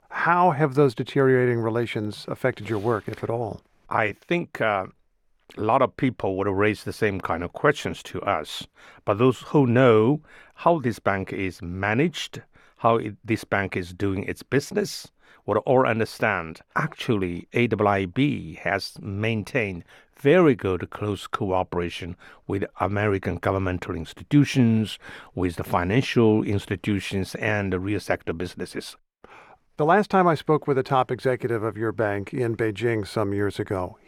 How have those deteriorating relations affected your work, if at all? I think uh, a lot of people would have raised the same kind of questions to us. But those who know how this bank is managed, how it, this bank is doing its business, what or understand actually AIIB has maintained very good close cooperation with american governmental institutions with the financial institutions and the real sector businesses the last time i spoke with a top executive of your bank in beijing some years ago